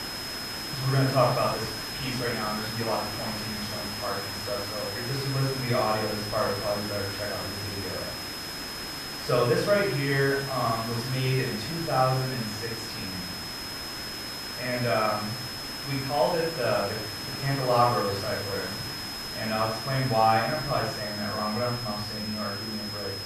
so we're going to talk about this piece right now, and there's going to be a lot of pointing and showing parts and stuff. So if you're just listening to the audio, this part would probably be better to check out the video. So this right here um, was made in 2016, and um, we called it the the. The Candelabra Recycler, and I'll explain why. And I'm probably saying that wrong, but I'm from upstate New York. Give me a break.